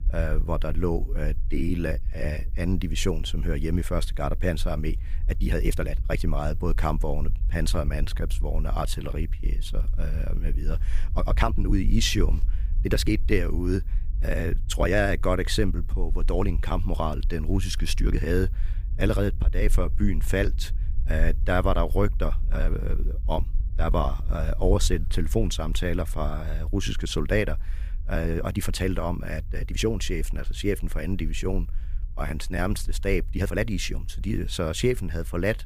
Uh, hvor der lå uh, dele af anden division, som hører hjemme i første panser med, at de havde efterladt rigtig meget, både kampvogne, panser- og mandskabsvogne, og uh, med videre. Og, og kampen ude i Isium, det der skete derude, uh, tror jeg er et godt eksempel på, hvor dårlig en kampmoral den russiske styrke havde. Allerede et par dage før byen faldt, uh, der var der rygter uh, om, der var øh, oversendt telefonsamtaler fra øh, russiske soldater, øh, og de fortalte om, at øh, divisionschefen, altså chefen for 2. division og hans nærmeste stab, de havde forladt isium, så, de, så chefen havde forladt